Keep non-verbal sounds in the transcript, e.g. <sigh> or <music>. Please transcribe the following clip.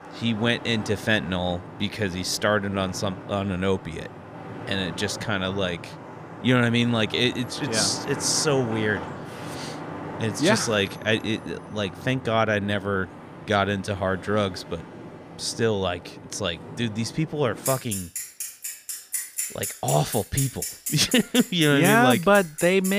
He went into fentanyl because he started on some on an opiate, and it just kind of like, you know what I mean? Like it, it's it's yeah. it's so weird. And it's yeah. just like I it, like thank God I never got into hard drugs, but still like it's like dude, these people are fucking like awful people. <laughs> you know what Yeah, what I mean? like but they